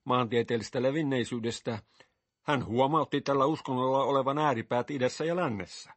maantieteellistä levinneisyydestä, hän huomautti tällä uskonnolla olevan ääripäät idässä ja lännessä.